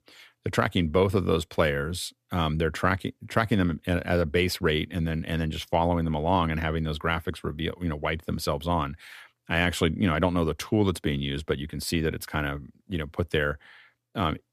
They're tracking both of those players. Um, they're tracking tracking them at, at a base rate, and then and then just following them along and having those graphics reveal you know wipe themselves on. I actually you know I don't know the tool that's being used, but you can see that it's kind of you know put there. Um,